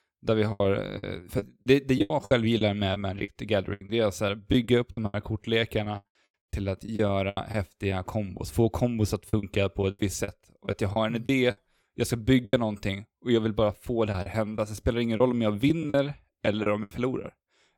Där vi har Där det, det jag själv gillar med Magic the Gathering Det är att bygga upp de här kortlekarna till att göra häftiga kombos, få kombos att funka på ett visst sätt. Och att jag har en idé, jag ska bygga någonting och jag vill bara få det här att hända. Så det spelar ingen roll om jag vinner eller om jag förlorar.